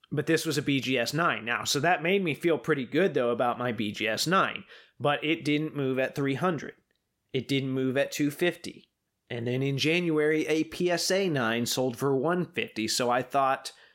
But this was a BGS nine now, so that made me feel pretty good, though, about my BGS nine. But it didn't move at three hundred. It didn't move at two fifty. And then in January, a PSA nine sold for one fifty. So I thought,